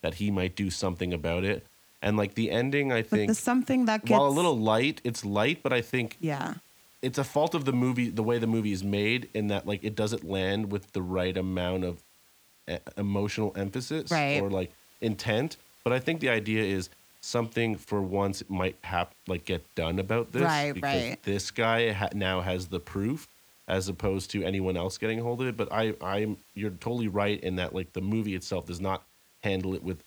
that he might do something about it. And like the ending, I think, something that gets while a little light, it's light, but I think, yeah, it's a fault of the movie, the way the movie is made, in that like it doesn't land with the right amount of. E- emotional emphasis right. or like intent but i think the idea is something for once might have like get done about this right, because right. this guy ha- now has the proof as opposed to anyone else getting a hold of it but i i'm you're totally right in that like the movie itself does not handle it with